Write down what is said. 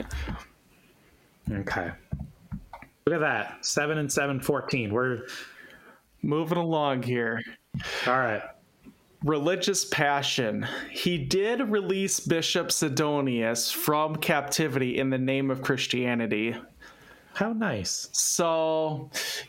okay look at that seven and seven fourteen we're moving along here all right religious passion he did release bishop sidonius from captivity in the name of christianity how nice so